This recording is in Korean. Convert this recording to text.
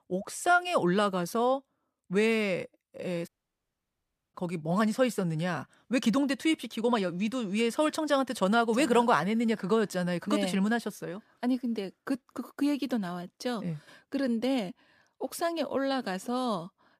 옥상에 올라가서 왜 거기 멍하니 서 있었느냐? 왜 기동대 투입시키고 막 위도 위에 서울청장한테 전화하고 왜 그런 거안 했느냐? 그거였잖아요. 그것도 네. 질문하셨어요? 아니, 근데 그그 그, 그 얘기도 나왔죠. 네. 그런데 옥상에 올라가서